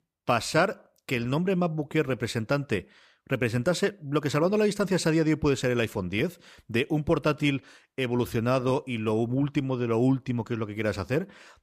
pasar que el nombre más buque representante. Representarse, lo que salvando la distancia es a día de hoy puede ser el iPhone 10, de un portátil evolucionado y lo último de lo último que es lo que quieras hacer,